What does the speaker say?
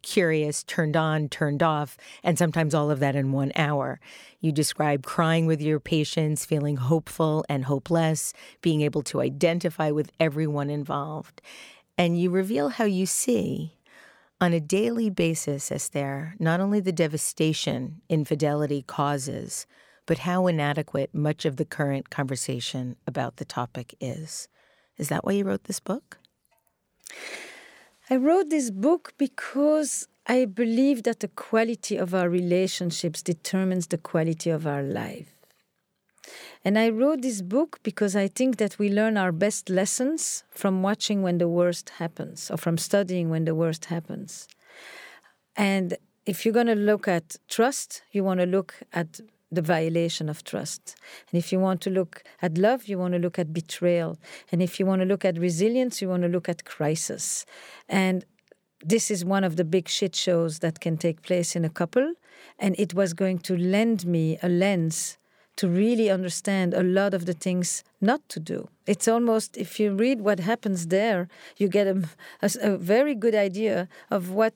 curious, turned on, turned off, and sometimes all of that in one hour. You describe crying with your patients, feeling hopeful and hopeless, being able to identify with everyone involved. And you reveal how you see on a daily basis as there, not only the devastation infidelity causes, but how inadequate much of the current conversation about the topic is. Is that why you wrote this book? I wrote this book because I believe that the quality of our relationships determines the quality of our life. And I wrote this book because I think that we learn our best lessons from watching when the worst happens or from studying when the worst happens. And if you're going to look at trust, you want to look at the violation of trust. And if you want to look at love, you want to look at betrayal. And if you want to look at resilience, you want to look at crisis. And this is one of the big shit shows that can take place in a couple. And it was going to lend me a lens to really understand a lot of the things not to do it's almost if you read what happens there you get a, a, a very good idea of